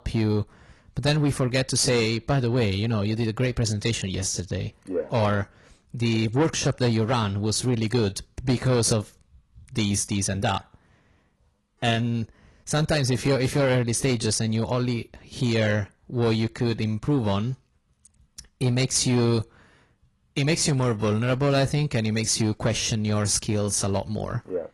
you but then we forget to say by the way you know you did a great presentation yesterday yeah. or the workshop that you ran was really good because of these these and that. And sometimes if you if you're early stages and you only hear what you could improve on, it makes you it makes you more vulnerable I think and it makes you question your skills a lot more yeah.